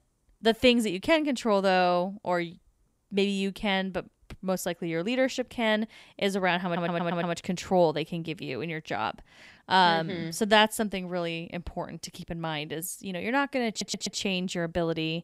the things that you can control, though, or maybe you can, but. Most likely, your leadership can is around how much control they can give you in your job. Um, mm-hmm. So that's something really important to keep in mind. Is you know you're not going to change your ability,